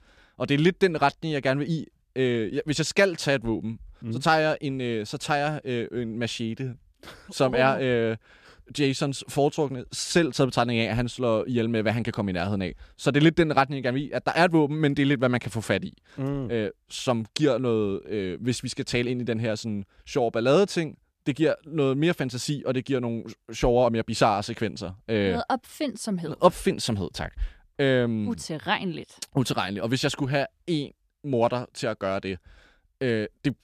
Og det er lidt den retning jeg gerne vil i. Øh, hvis jeg skal tage et våben, mm. så tager jeg en øh, så tager jeg, øh, en machete, som oh. er øh, Jason's foretrukne selv taget betragtning af at han slår ihjel med hvad han kan komme i nærheden af. Så det er lidt den retning jeg gerne vil, at der er et våben, men det er lidt hvad man kan få fat i. Mm. Øh, som giver noget øh, hvis vi skal tale ind i den her sådan sjov ballade ting, det giver noget mere fantasi og det giver nogle sjovere og mere bizarre sekvenser. Øh, noget opfindsomhed. Opfindsomhed, tak. Øh, ehm uterrenligt. uterrenligt. og hvis jeg skulle have en morter til at gøre det. Øh, det